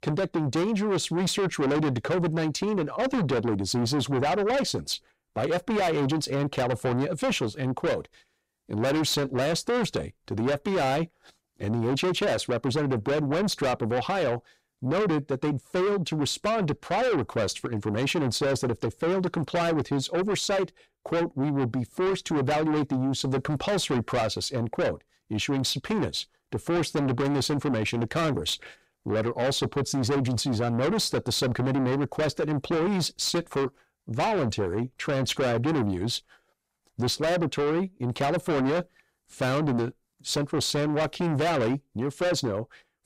conducting dangerous research related to COVID 19 and other deadly diseases without a license by FBI agents and California officials, end quote. In letters sent last Thursday to the FBI and the HHS, Representative Brad Wenstrop of Ohio noted that they'd failed to respond to prior requests for information and says that if they fail to comply with his oversight quote we will be forced to evaluate the use of the compulsory process end quote issuing subpoenas to force them to bring this information to congress the letter also puts these agencies on notice that the subcommittee may request that employees sit for voluntary transcribed interviews. this laboratory in california found in the central san joaquin valley near fresno.